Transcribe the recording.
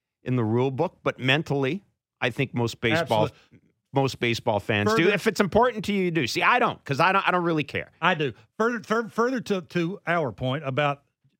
in the rule book, but mentally, I think most baseballs. Absolute. Most baseball fans further, do. If it's important to you, you do. See, I don't because I don't. I don't really care. I do. Further, further, further to to our point about